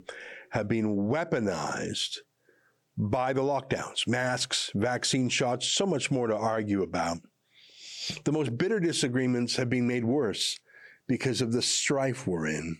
have been weaponized by the lockdowns, masks, vaccine shots, so much more to argue about. the most bitter disagreements have been made worse because of the strife we're in.